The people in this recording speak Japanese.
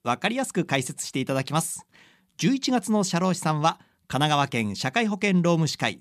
わかりやすく解説していただきます。11月の社労師さんは、神奈川県社会保険労務士会